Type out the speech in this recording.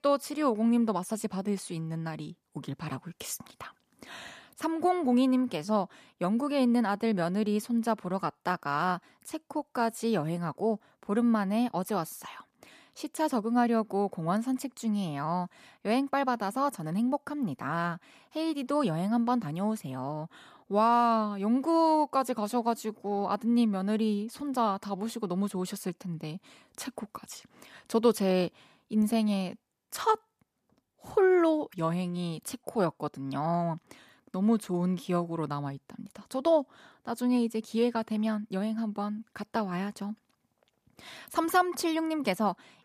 7250님도 마사지 받을 수 있는 날이 오길 바라고 있겠습니다. 삼공공이님께서 영국에 있는 아들 며느리 손자 보러 갔다가 체코까지 여행하고 보름만에 어제 왔어요. 시차 적응하려고 공원 산책 중이에요. 여행 빨 받아서 저는 행복합니다. 헤이디도 여행 한번 다녀오세요. 와, 영국까지 가셔가지고 아드님 며느리 손자 다 보시고 너무 좋으셨을 텐데. 체코까지. 저도 제 인생의 첫 홀로 여행이 체코였거든요. 너무 좋은 기억으로 남아 있답니다. 저도 나중에 이제 기회가 되면 여행 한번 갔다 와야죠. 3376님께서